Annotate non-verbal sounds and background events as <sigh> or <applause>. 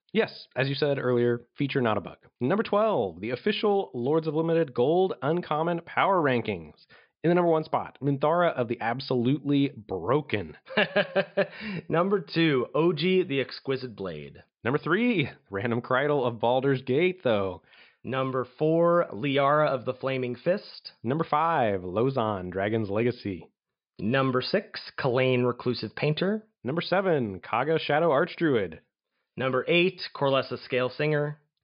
Yes, as you said earlier, feature not a bug. Number 12, the official Lords of Limited Gold Uncommon Power Rankings. In the number one spot, Minthara of the Absolutely Broken. <laughs> number two, OG the Exquisite Blade. Number three, Random Crydal of Baldur's Gate, though. Number four, Liara of the Flaming Fist. Number five, Lozan, Dragon's Legacy. Number six, Kalain Reclusive Painter. Number seven, Kaga Shadow Archdruid. Number eight, Corlesa Scale Singer.